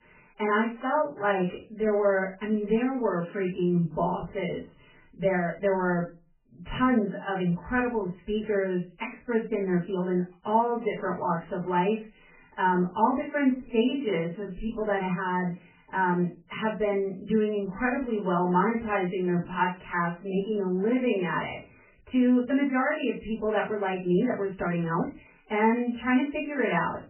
And I felt like there were, I mean, there were freaking bosses there. There were tons of incredible speakers, experts in their field in all different walks of life, um, all different stages of people that had. Um, have been doing incredibly well monetizing their podcasts, making a living at it. To the majority of people that were like me, that were starting out and trying to figure it out,